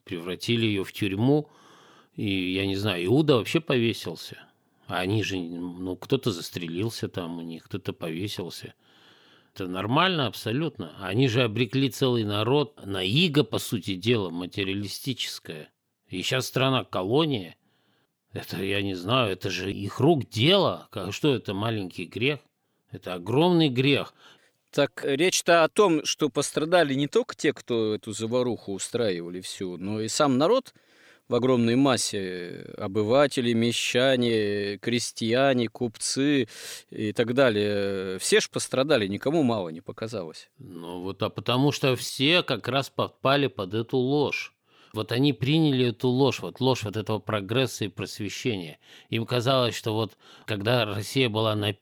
превратили ее в тюрьму. И я не знаю, Иуда вообще повесился. А они же, ну, кто-то застрелился там у них, кто-то повесился. Это нормально абсолютно. Они же обрекли целый народ на иго, по сути дела, материалистическое. И сейчас страна колония. Это, я не знаю, это же их рук дело. Что это, маленький грех? Это огромный грех. Так речь-то о том, что пострадали не только те, кто эту заваруху устраивали всю, но и сам народ в огромной массе, обыватели, мещане, крестьяне, купцы и так далее. Все же пострадали, никому мало не показалось. Ну вот, а потому что все как раз попали под эту ложь. Вот они приняли эту ложь, вот ложь вот этого прогресса и просвещения. Им казалось, что вот когда Россия была на